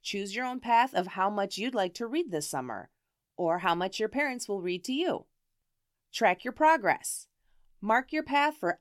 Choose your own path of how much you'd like to read this summer or how much your parents will read to you. Track your progress. Mark your path for